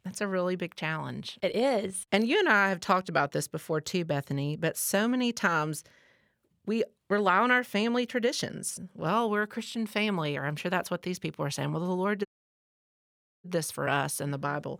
that's a really big challenge. It is. And you and I have talked about this before too, Bethany, but so many times we rely on our family traditions. Well, we're a Christian family or I'm sure that's what these people are saying. Well, the Lord did this for us in the Bible